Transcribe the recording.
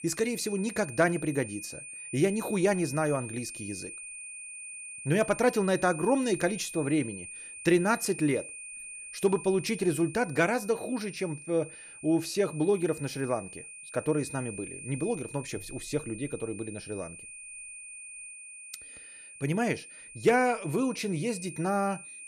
и, скорее всего, никогда не пригодится. И я нихуя не знаю английский язык. Но я потратил на это огромное количество времени. 13 лет. Чтобы получить результат гораздо хуже, чем у всех блогеров на Шри-Ланке. с Которые с нами были. Не блогеров, но вообще у всех людей, которые были на Шри-Ланке. Понимаешь? Я выучен ездить на